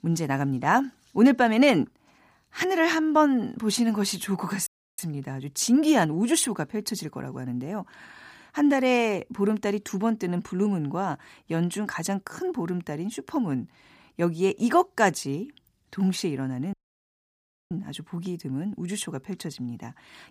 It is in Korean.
문제 나갑니다. 오늘 밤에는 하늘을 한번 보시는 것이 좋을 것 같습니다. 아주 진기한 우주쇼가 펼쳐질 거라고 하는데요. 한 달에 보름달이 두번 뜨는 블루문과 연중 가장 큰 보름달인 슈퍼문. 여기에 이것까지 동시에 일어나는 아주 보기 드문 우주초가 펼쳐집니다.